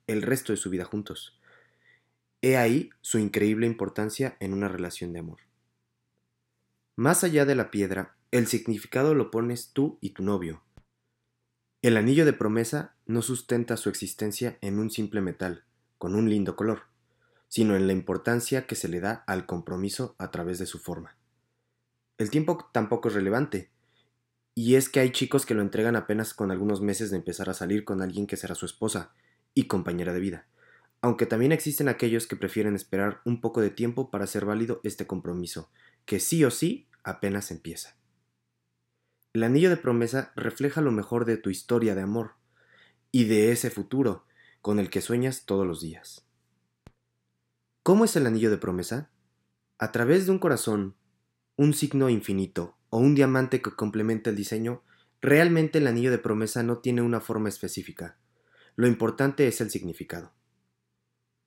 el resto de su vida juntos. He ahí su increíble importancia en una relación de amor. Más allá de la piedra, el significado lo pones tú y tu novio. El anillo de promesa no sustenta su existencia en un simple metal, con un lindo color, sino en la importancia que se le da al compromiso a través de su forma. El tiempo tampoco es relevante, y es que hay chicos que lo entregan apenas con algunos meses de empezar a salir con alguien que será su esposa y compañera de vida, aunque también existen aquellos que prefieren esperar un poco de tiempo para ser válido este compromiso, que sí o sí apenas empieza. El anillo de promesa refleja lo mejor de tu historia de amor y de ese futuro con el que sueñas todos los días. ¿Cómo es el anillo de promesa? A través de un corazón, un signo infinito o un diamante que complementa el diseño, realmente el anillo de promesa no tiene una forma específica. Lo importante es el significado.